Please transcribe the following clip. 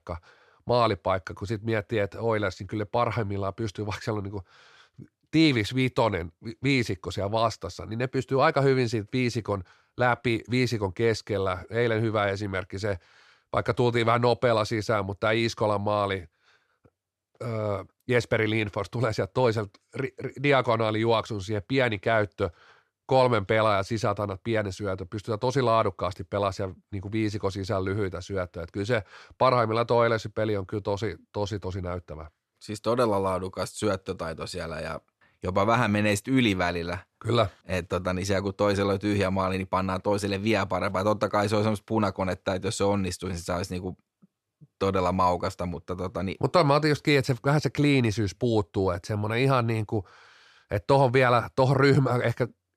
maalipaikka kun sitten miettii, että oilesin kyllä parhaimmillaan pystyy vaikka siellä on niin kuin tiivis vitonen viisikko siellä vastassa, niin ne pystyy aika hyvin siitä viisikon läpi, viisikon keskellä. Eilen hyvä esimerkki se, vaikka tultiin vähän nopealla sisään, mutta tämä Iskolan maali, öö, Jesperi Linfors tulee sieltä toiselta ri, ri juoksun, pieni käyttö, kolmen pelaajan sisältä annat pieni syötö, pystytään tosi laadukkaasti pelaamaan niinku viisiko sisällä lyhyitä syöttöjä. Kyllä se parhaimmilla tuo peli on kyllä tosi, tosi, tosi, näyttävä. Siis todella laadukas syöttötaito siellä ja jopa vähän menee sitten ylivälillä. Kyllä. Et, tota, niin siellä, kun toisella on tyhjä maali, niin pannaan toiselle vielä parempaa. Totta kai se on semmoista että jos se onnistuisi, niin se olisi niinku todella maukasta, mutta tota niin. Mutta toi mä otin just kiinni, että se, vähän se kliinisyys puuttuu, että semmonen ihan niin kuin, että tohon vielä, tohon ryhmään ehkä